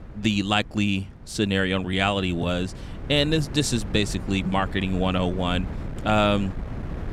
the likely scenario and reality was. And this this is basically marketing one hundred and one. Um,